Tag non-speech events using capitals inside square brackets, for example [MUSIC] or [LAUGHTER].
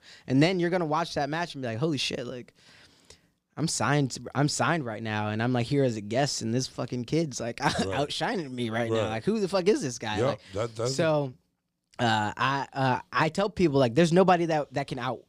And then you're gonna watch that match and be like, Holy shit, like, I'm signed, I'm signed right now, and I'm like here as a guest, and this fucking kid's like right. [LAUGHS] outshining me right, right now. Like, who the fuck is this guy? Yeah, like, that so. Uh, I uh, I tell people like there's nobody that, that can out,